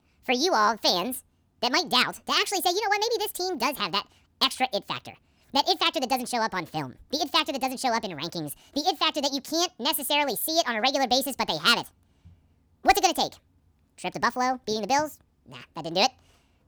for you all, fans? That might doubt to actually say, you know what, maybe this team does have that extra it factor. That it factor that doesn't show up on film. The it factor that doesn't show up in rankings. The it factor that you can't necessarily see it on a regular basis, but they have it. What's it gonna take? Trip to Buffalo, beating the Bills? Nah, that didn't do it.